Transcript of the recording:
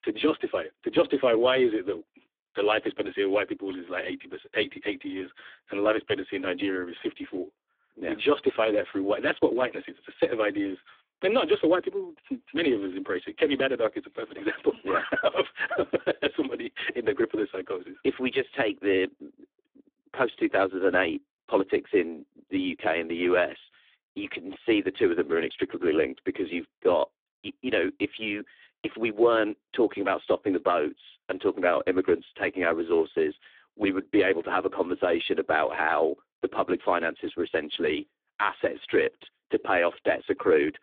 to justify it to justify why is it that the life expectancy of white people is like 80, 80 years and the life expectancy in Nigeria is 54 yeah. we justify that through white that's what whiteness is it's a set of ideas and not just for white people, many of us embrace it. Kemi Badadak is a perfect example yeah. of, of somebody in the grip of the psychosis. If we just take the post 2008 politics in the UK and the US, you can see the two of them are inextricably linked because you've got, you know, if, you, if we weren't talking about stopping the boats and talking about immigrants taking our resources, we would be able to have a conversation about how the public finances were essentially asset stripped to pay off debts accrued.